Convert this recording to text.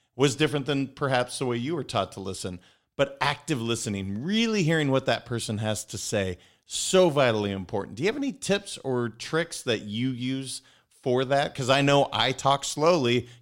was different than perhaps the way you were taught to listen but active listening really hearing what that person has to say so vitally important do you have any tips or tricks that you use for that cuz i know i talk slowly